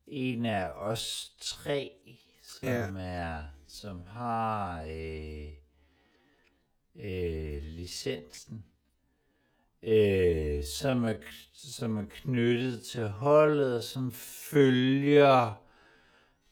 en af os tre, som, yeah. er, som har øh, øh, licensen, øh, som, er, som er knyttet til holdet, og som følger